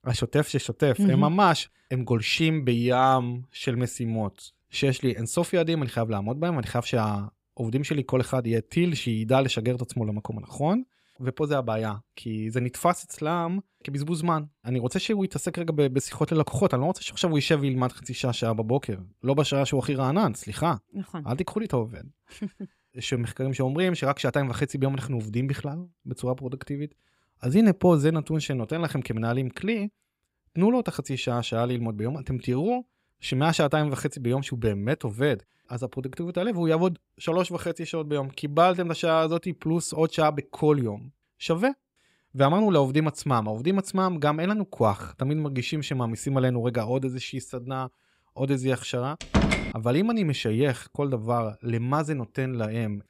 השוטף ששוטף mm-hmm. הם ממש הם גולשים בים של משימות שיש לי אינסוף יעדים אני חייב לעמוד בהם אני חייב שהעובדים שלי כל אחד יהיה טיל שידע לשגר את עצמו למקום הנכון. ופה זה הבעיה, כי זה נתפס אצלם כבזבוז זמן. אני רוצה שהוא יתעסק רגע בשיחות ללקוחות, אני לא רוצה שעכשיו הוא יישב וילמד חצי שעה-שעה בבוקר, לא בשעה שהוא הכי רענן, סליחה. נכון. אל תיקחו לי את העובד. יש מחקרים שאומרים שרק שעתיים וחצי ביום אנחנו עובדים בכלל, בצורה פרודקטיבית. אז הנה פה זה נתון שנותן לכם כמנהלים כלי, תנו לו את החצי שעה-שעה ללמוד ביום, אתם תראו. שמאה שעתיים וחצי ביום שהוא באמת עובד, אז הפרוטקטיביות האלה והוא יעבוד שלוש וחצי שעות ביום. קיבלתם את השעה הזאת פלוס עוד שעה בכל יום. שווה. ואמרנו לעובדים עצמם, העובדים עצמם גם אין לנו כוח, תמיד מרגישים שמעמיסים עלינו רגע עוד איזושהי סדנה, עוד איזושהי הכשרה. אבל אם אני משייך כל דבר למה זה נותן להם,